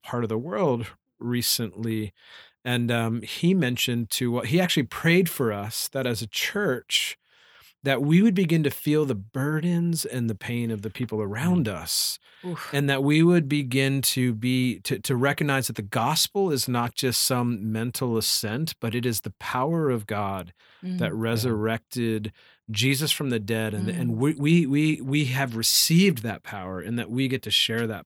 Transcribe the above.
part of the world recently, and um, he mentioned to what he actually prayed for us that as a church. That we would begin to feel the burdens and the pain of the people around mm. us. Oof. And that we would begin to be to to recognize that the gospel is not just some mental ascent, but it is the power of God mm. that resurrected yeah. Jesus from the dead. Mm. And, the, and we we we we have received that power and that we get to share that